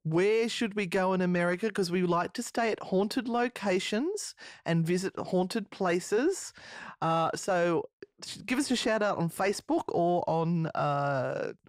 where should we go in America? Because we like to stay at haunted locations and visit haunted places. Uh, so,. Give us a shout out on Facebook or on